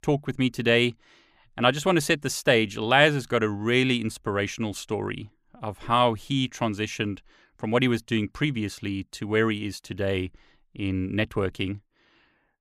talk with me today. And I just want to set the stage. Laz has got a really inspirational story of how he transitioned from what he was doing previously to where he is today in networking.